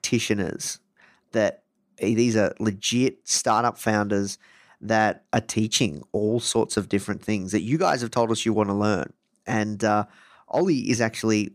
That hey, these are legit startup founders that are teaching all sorts of different things that you guys have told us you want to learn and uh, ollie is actually